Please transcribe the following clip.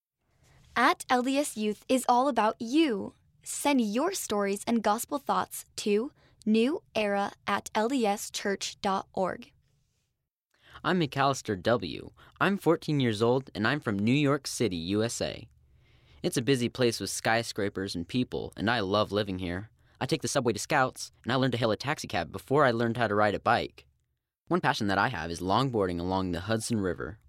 At LDS Youth is all about you. Send your stories and gospel thoughts to newera at I'm McAllister W. I'm 14 years old and I'm from New York City, USA. It's a busy place with skyscrapers and people, and I love living here. I take the subway to Scouts and I learned to hail a taxi cab before I learned how to ride a bike. One passion that I have is longboarding along the Hudson River